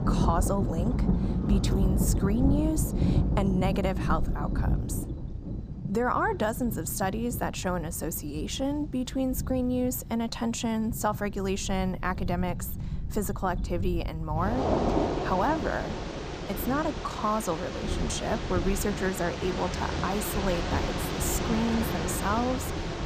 causal link between screen use and negative health outcomes. There are dozens of studies that show an association between screen use and attention, self regulation, academics, physical activity, and more. However, it's not a causal relationship where researchers are able to isolate that it's the screens themselves